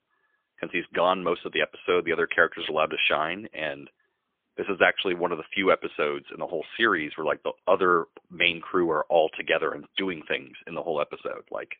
because he's gone most of the episode the other characters are allowed to shine and this is actually one of the few episodes in the whole series where like the other main crew are all together and doing things in the whole episode like